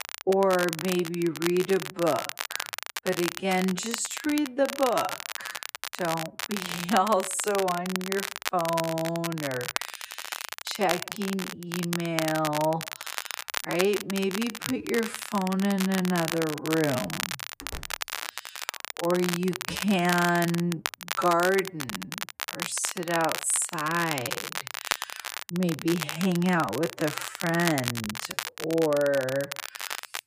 Or maybe read a book. But again, just read the book. Don't be also on your phone or checking email, right? Maybe put your phone in another room. Or you can garden or sit outside. Maybe hang out with a friend or